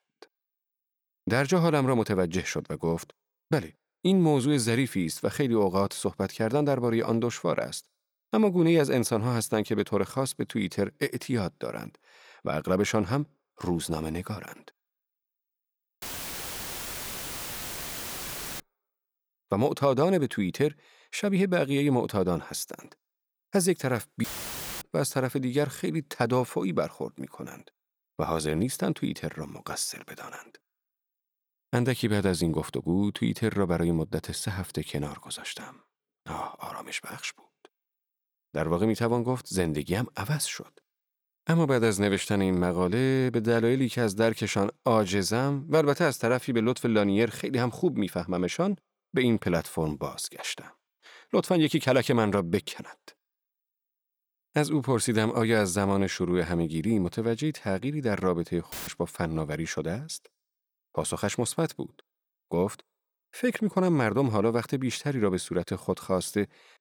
در جا حالم را متوجه شد و گفت بله این موضوع ظریفی است و خیلی اوقات صحبت کردن درباره آن دشوار است اما گونه ای از انسان هستند که به طور خاص به توییتر اعتیاد دارند و اغلبشان هم روزنامه نگارند. و معتادان به تویتر شبیه بقیه معتادان هستند از یک طرف بیچارند و از طرف دیگر خیلی تدافعی برخورد می کنند و حاضر نیستند تویتر را مقصر بدانند اندکی بعد از این گفتگو تویتر را برای مدت سه هفته کنار گذاشتم آه آرامش بخش بود در واقع می توان گفت زندگیم عوض شد اما بعد از نوشتن این مقاله به دلایلی که از درکشان عاجزم و البته از طرفی به لطف لانیر خیلی هم خوب میفهممشان به این پلتفرم بازگشتم لطفا یکی کلک من را بکند از او پرسیدم آیا از زمان شروع همهگیری متوجه تغییری در رابطه خودش با فناوری شده است پاسخش مثبت بود گفت فکر می کنم مردم حالا وقت بیشتری را به صورت خودخواسته